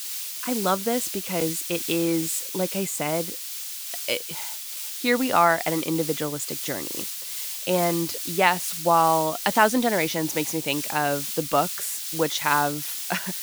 I love this because it is, like I said, it, here we are at an individualistic journey. And yes, while a thousand generations makes me think of the books which have,